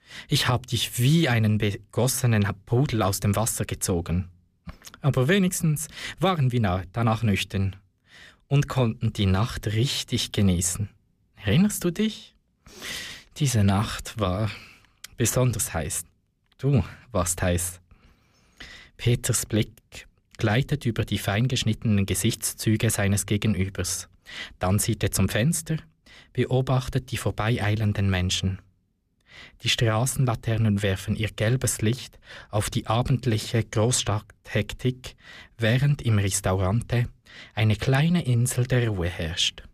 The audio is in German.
Ich habe dich wie einen begossenen Pudel aus dem Wasser gezogen. Aber wenigstens waren wir danach nüchtern und konnten die Nacht richtig genießen. Erinnerst du dich? Diese Nacht war besonders heiß. Uh, was heiß. Peters Blick gleitet über die feingeschnittenen Gesichtszüge seines Gegenübers. Dann sieht er zum Fenster, beobachtet die vorbeieilenden Menschen. Die Straßenlaternen werfen ihr gelbes Licht auf die abendliche Großstadthektik, während im Restaurante eine kleine Insel der Ruhe herrscht.